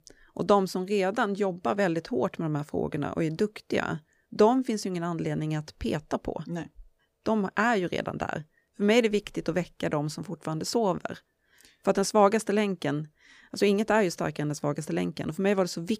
Och de som redan jobbar väldigt hårt med de här frågorna och är duktiga, de finns ju ingen anledning att peta på. Nej. De är ju redan där. För mig är det viktigt att väcka de som fortfarande sover. För att den svagaste länken, alltså inget är ju starkare än den svagaste länken. Och för mig var det så